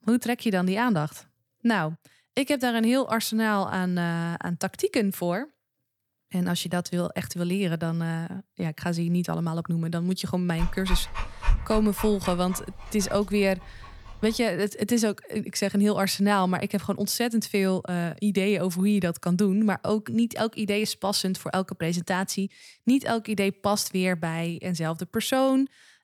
Hoe trek je dan die aandacht? Nou, ik heb daar een heel arsenaal aan, uh, aan tactieken voor. En als je dat wil, echt wil leren, dan. Uh, ja, ik ga ze hier niet allemaal opnoemen. Dan moet je gewoon mijn cursus komen volgen. Want het is ook weer. Weet je, het, het is ook, ik zeg een heel arsenaal, maar ik heb gewoon ontzettend veel uh, ideeën over hoe je dat kan doen. Maar ook niet elk idee is passend voor elke presentatie. Niet elk idee past weer bij eenzelfde persoon.